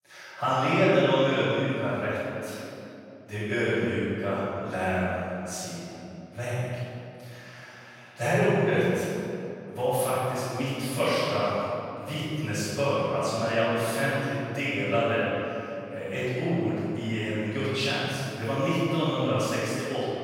Han leder de ödmjuka rätt, de ödmjuka lär han sin väg. Det här ordet var faktiskt mitt första vittnesbörd. Alltså när jag offentligt delade ett ord i en gudstjänst. Det var